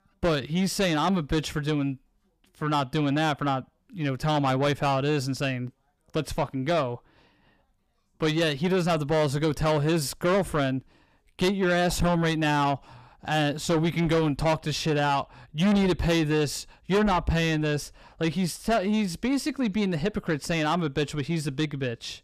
but he's saying i'm a bitch for doing for not doing that, for not you know telling my wife how it is and saying, "Let's fucking go," but yeah, he doesn't have the balls to go tell his girlfriend, "Get your ass home right now, and so we can go and talk this shit out." You need to pay this. You're not paying this. Like he's te- he's basically being the hypocrite, saying I'm a bitch, but he's a big bitch.